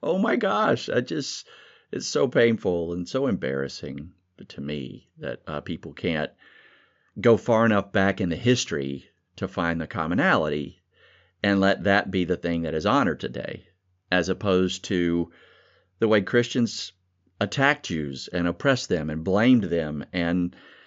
oh my gosh i just it's so painful and so embarrassing to me that uh, people can't go far enough back in the history to find the commonality and let that be the thing that is honored today as opposed to the way christians attacked jews and oppressed them and blamed them and